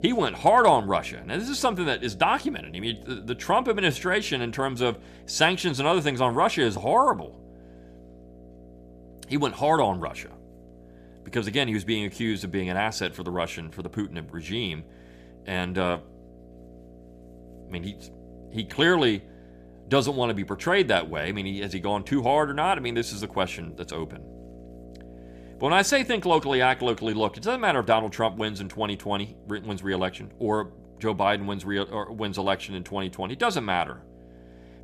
he went hard on Russia. Now, this is something that is documented. I mean, the, the Trump administration, in terms of sanctions and other things on Russia, is horrible. He went hard on Russia because, again, he was being accused of being an asset for the Russian, for the Putin regime. And, uh, I mean, he, he clearly doesn't want to be portrayed that way. I mean, he, has he gone too hard or not? I mean, this is a question that's open. But when I say think locally, act locally, look, it doesn't matter if Donald Trump wins in 2020, wins re election, or Joe Biden wins re- or wins election in 2020. It doesn't matter.